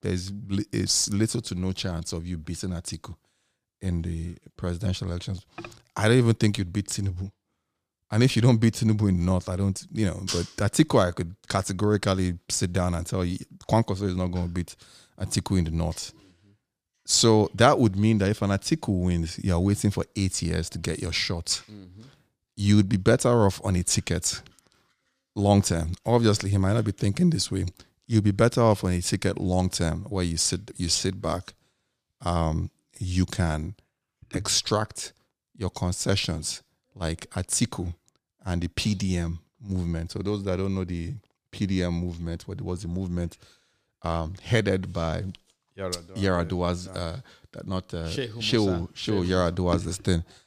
There's it's little to no chance of you beating Atiku in the presidential elections. I don't even think you'd beat Tinubu. And if you don't beat Tinubu in the north, I don't, you know, but Atiku, I could categorically sit down and tell you, Kwan Koso is not going to beat Atiku in the north. Mm-hmm. So that would mean that if an Atiku wins, you're waiting for eight years to get your shot. Mm-hmm. You would be better off on a ticket long term. Obviously, he might not be thinking this way. You'd be better off on a ticket long term where you sit you sit back, um, you can extract your concessions. Like Atiku and the PDM movement. So those that don't know the PDM movement, what was a movement um, headed by Yaradu Yaradu Yaradu was, uh That not show uh, show this thing